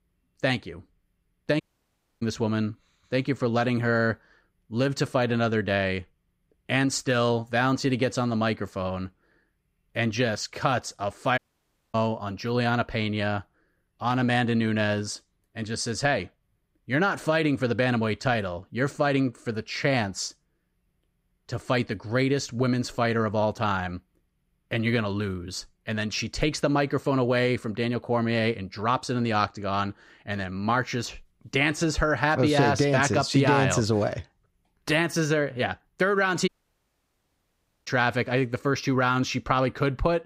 thank you. Thank saving this woman. Thank you for letting her live to fight another day. And still, Valencia gets on the microphone and just cuts a fiery promo on Juliana Pena, on Amanda Nunes, and just says, hey, you're not fighting for the Bantamweight title. You're fighting for the chance to fight the greatest women's fighter of all time, and you're gonna lose. And then she takes the microphone away from Daniel Cormier and drops it in the octagon and then marches dances her happy oh, ass so back up she the dances aisle. away. Dances her yeah. Third round TKO. traffic. I think the first two rounds she probably could put